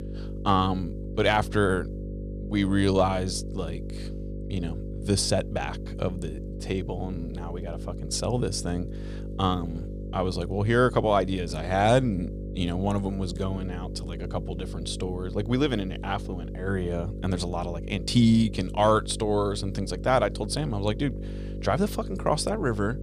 Um, but after we realized like, you know, the setback of the table and now we got to fucking sell this thing. Um, I was like, well, here are a couple ideas I had. And, you know, one of them was going out to like a couple different stores. Like, we live in an affluent area and there's a lot of like antique and art stores and things like that. I told Sam, I was like, dude, drive the fucking cross that river